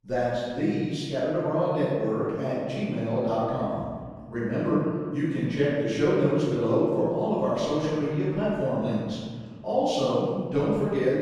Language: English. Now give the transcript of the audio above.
That's thescatteredabroadnetwork at gmail.com. Remember, you can check the show notes below for all of our social media platform links. Also, don't forget